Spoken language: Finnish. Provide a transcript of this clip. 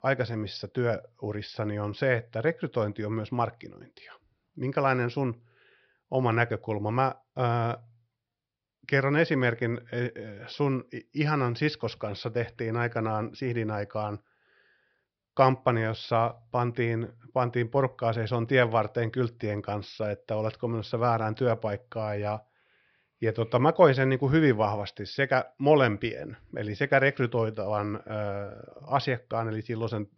aikaisemmissa työurissani, niin on se, että rekrytointi on myös markkinointia. Minkälainen sun oma näkökulma? Mä, äh, kerron esimerkin, sun ihanan siskos kanssa tehtiin aikanaan sihdin aikaan kampanja, jossa pantiin, pantiin porukkaa on varteen kylttien kanssa, että oletko menossa väärään työpaikkaan ja ja tota, mä koin sen niin kuin hyvin vahvasti sekä molempien, eli sekä rekrytoitavan ö, asiakkaan, eli silloisen